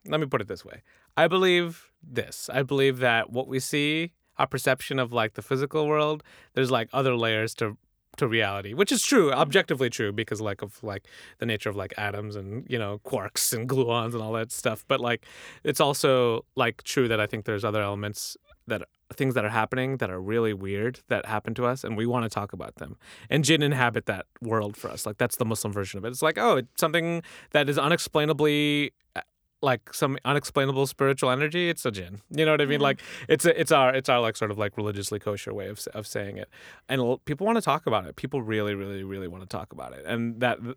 let me put it this way i believe this i believe that what we see our perception of like the physical world there's like other layers to to reality, which is true, objectively true, because like of like the nature of like atoms and, you know, quarks and gluons and all that stuff. But like it's also like true that I think there's other elements that things that are happening that are really weird that happen to us and we want to talk about them. And jinn inhabit that world for us. Like that's the Muslim version of it. It's like, oh, it's something that is unexplainably like some unexplainable spiritual energy it's a gin you know what i mean like it's a, it's our it's our like sort of like religiously kosher way of of saying it and people want to talk about it people really really really want to talk about it and that